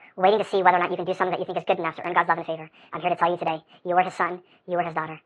waiting to see whether or not you can do something that you think is good enough to earn God's love and favor. I'm here to tell you today, you are his son, you are his daughter.